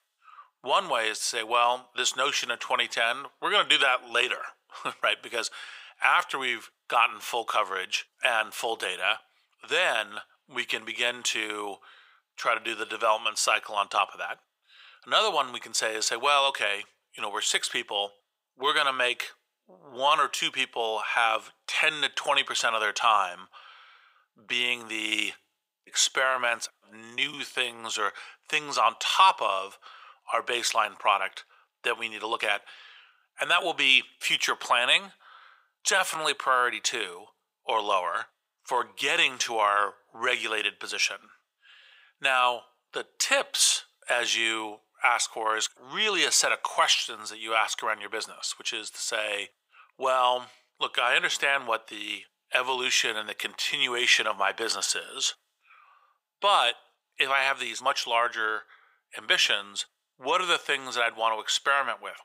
one way is to say well this notion of 2010 we're going to do that later right because after we've gotten full coverage and full data then we can begin to try to do the development cycle on top of that another one we can say is say well okay you know we're six people we're going to make one or two people have 10 to 20% of their time being the experiments new things or things on top of our baseline product that we need to look at. And that will be future planning, definitely priority two or lower for getting to our regulated position. Now, the tips as you ask for is really a set of questions that you ask around your business, which is to say, well, look, I understand what the evolution and the continuation of my business is, but if I have these much larger ambitions, what are the things that I'd want to experiment with?